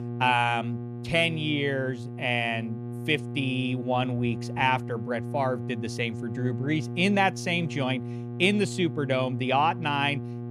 Um, Ten years and 51 weeks after Brett Favre did the same for Drew Brees in that same joint in the Superdome, the OT nine